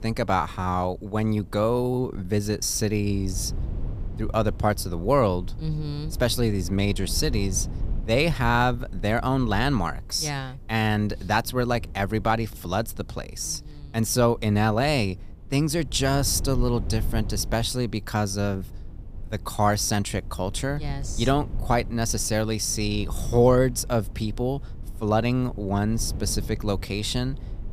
think about how when you go visit cities through other parts of the world mm-hmm. especially these major cities they have their own landmarks yeah. and that's where like everybody floods the place mm-hmm. and so in LA things are just a little different especially because of the car centric culture yes. you don't quite necessarily see hordes of people flooding one specific location